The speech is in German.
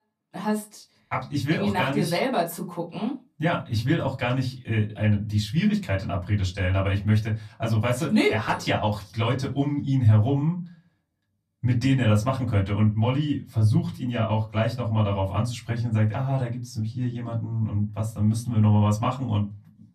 Hast Ab, ich will irgendwie auch nach gar nicht, dir selber zu gucken. Ja, ich will auch gar nicht äh, eine, die Schwierigkeit in Abrede stellen, aber ich möchte, also weißt du, Nö. er hat ja auch Leute um ihn herum, mit denen er das machen könnte. Und Molly versucht ihn ja auch gleich nochmal darauf anzusprechen und sagt: Aha, da gibt es hier jemanden und was, dann müssen wir nochmal was machen. Und